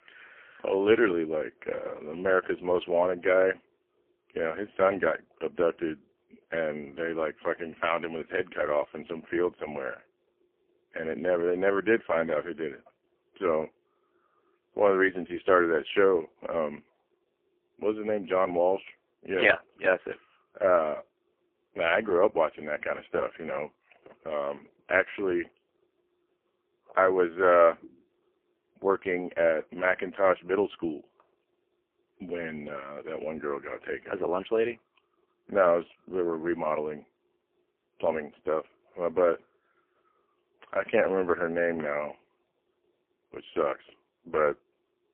Oh, well, literally, like uh, America's most wanted guy. You know, his son got abducted, and they like fucking found him with his head cut off in some field somewhere. And it never—they never did find out who did it. So, one of the reasons he started that show—was um, his name John Walsh? You know, yeah, yeah, that's it. Uh, I grew up watching that kind of stuff, you know. Um, actually, I was uh, working at Macintosh Middle School when uh, that one girl got taken. As a lunch lady? No, it was, we were remodeling plumbing stuff, uh, but. I can't remember her name now, which sucks. But